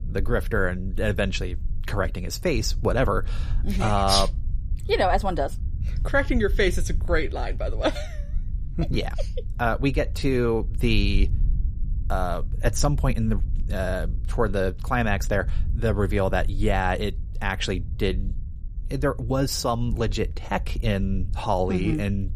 the grifter and eventually correcting his face, whatever. uh, you know, as one does. Correcting your face its a great line, by the way. yeah. Uh we get to the uh at some point in the uh toward the climax there, the reveal that yeah, it actually did there was some legit tech in Holly, mm-hmm. and